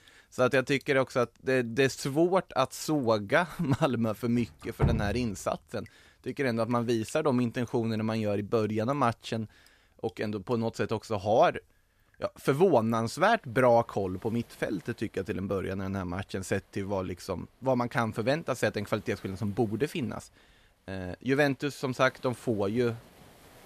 Så att jag tycker också att det, det är svårt att såga Malmö för mycket för den här insatsen. Jag tycker ändå att man visar de intentionerna man gör i början av matchen och ändå på något sätt också har Ja, förvånansvärt bra koll på mittfältet tycker jag till en början i den här matchen sett till vad, liksom, vad man kan förvänta sig att en kvalitetsskillnad som borde finnas. Uh, Juventus som sagt, de får ju